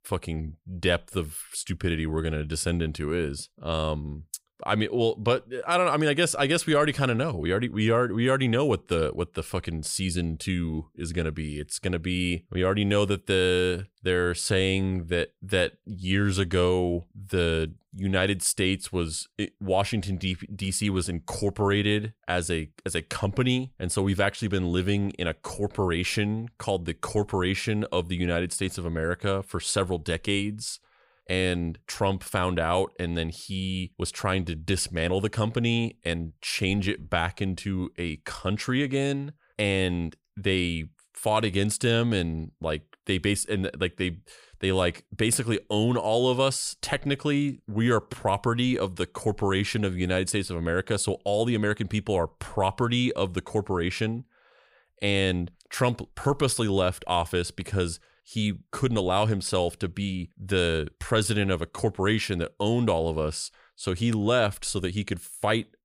fucking depth of stupidity we're gonna descend into is. Um I mean well but I don't know I mean I guess I guess we already kind of know we already we are we already know what the what the fucking season 2 is going to be it's going to be we already know that the they're saying that that years ago the United States was it, Washington D.C. D. was incorporated as a as a company and so we've actually been living in a corporation called the Corporation of the United States of America for several decades and trump found out and then he was trying to dismantle the company and change it back into a country again and they fought against him and like they base and like they they like basically own all of us technically we are property of the corporation of the united states of america so all the american people are property of the corporation and trump purposely left office because he couldn't allow himself to be the president of a corporation that owned all of us. So he left so that he could fight